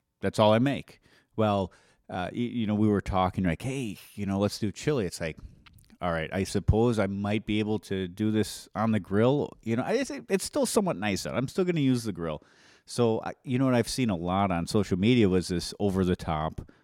That's all I make. Well, uh, you know, we were talking, like, hey, you know, let's do chili. It's like, all right i suppose i might be able to do this on the grill you know it's, it's still somewhat nice out. i'm still going to use the grill so I, you know what i've seen a lot on social media was this over the top